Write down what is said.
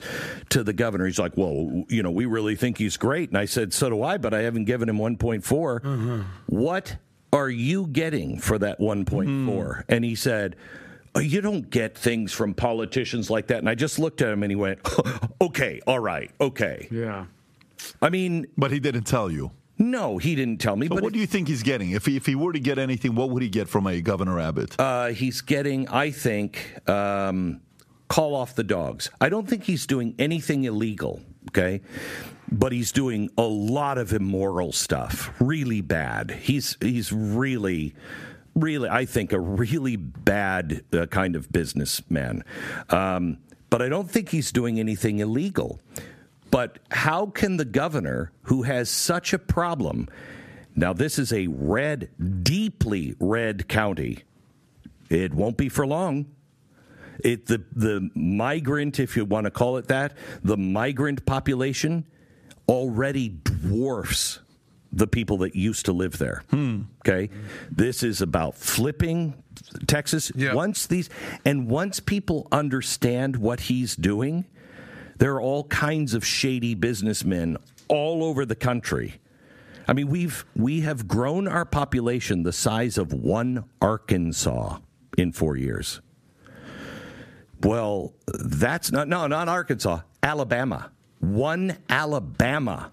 to the governor he's like well you know we really think he's great and i said so do i but i haven't given him $1.4 mm-hmm. what are you getting for that $1.4 mm-hmm. and he said you don't get things from politicians like that and i just looked at him and he went okay all right okay yeah i mean but he didn't tell you no, he didn't tell me. So but what it, do you think he's getting? If he, if he were to get anything, what would he get from a Governor Abbott? Uh, he's getting, I think, um, call off the dogs. I don't think he's doing anything illegal. Okay, but he's doing a lot of immoral stuff. Really bad. He's he's really, really. I think a really bad uh, kind of businessman. Um, but I don't think he's doing anything illegal. But how can the governor? who has such a problem now this is a red deeply red county it won't be for long it the, the migrant if you want to call it that the migrant population already dwarfs the people that used to live there hmm. okay this is about flipping texas yep. once these and once people understand what he's doing there are all kinds of shady businessmen all over the country i mean we've we have grown our population the size of one arkansas in 4 years well that's not no not arkansas alabama one alabama